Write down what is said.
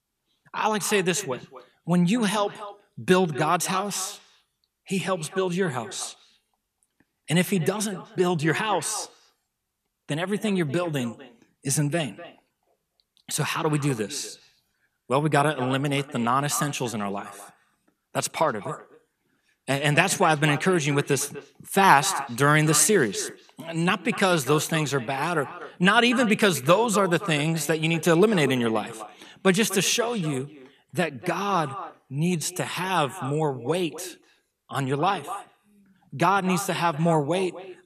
I like to say it this way when you help build God's house, he helps build your house and if he doesn't build your house then everything you're building is in vain so how do we do this well we got to eliminate the non-essentials in our life that's part of it and that's why i've been encouraging you with this fast during this series not because those things are bad or not even because those are the things that you need to eliminate in your life but just to show you that god needs to have more weight On your life, God needs to have more weight